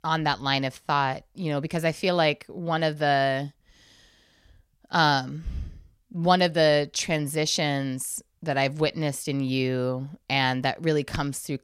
on that line of thought, you know, because I feel like one of the um, one of the transitions that I've witnessed in you, and that really comes through